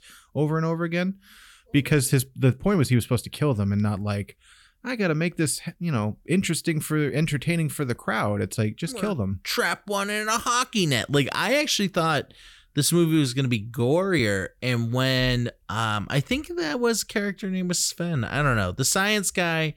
over and over again? Because his the point was he was supposed to kill them and not like I gotta make this, you know, interesting for entertaining for the crowd. It's like just well, kill them. Trap one in a hockey net. Like I actually thought this movie was gonna be gorier. And when, um, I think that was a character name was Sven. I don't know. The science guy